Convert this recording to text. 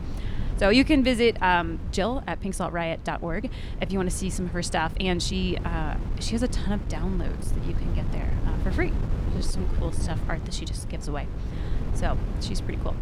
So, you can visit um, Jill at pinksaltriot.org if you want to see some of her stuff. And she, uh, she has a ton of downloads that you can get there uh, for free. There's some cool stuff, art that she just gives away. So, she's pretty cool.